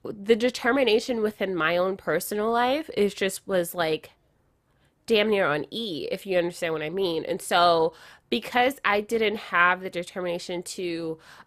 the determination within my own personal life is just was like damn near on E, if you understand what I mean. And so because I didn't have the determination to